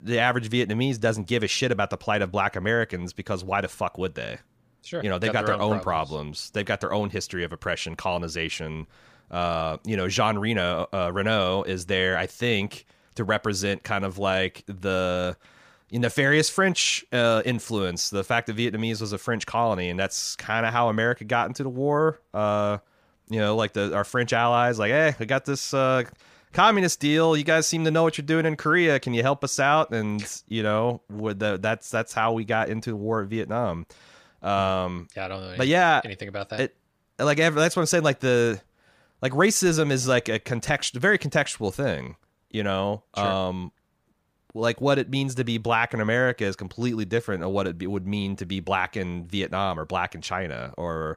the average Vietnamese doesn't give a shit about the plight of Black Americans because why the fuck would they? Sure. You know they've got, got, their, got their own, own problems. problems. They've got their own history of oppression, colonization. Uh, you know, Jean Reno, uh, Renault is there, I think, to represent kind of like the nefarious French uh, influence, the fact that Vietnamese was a French colony. And that's kind of how America got into the war. Uh, you know, like the our French allies, like, hey, we got this uh, communist deal. You guys seem to know what you're doing in Korea. Can you help us out? And, you know, would the, that's that's how we got into the war in Vietnam. Um, yeah, I don't know. Any, but yeah, anything about that? It, like, every, that's what I'm saying. Like, the. Like racism is like a context, very contextual thing, you know. Sure. Um, like what it means to be black in America is completely different than what it would mean to be black in Vietnam or black in China or,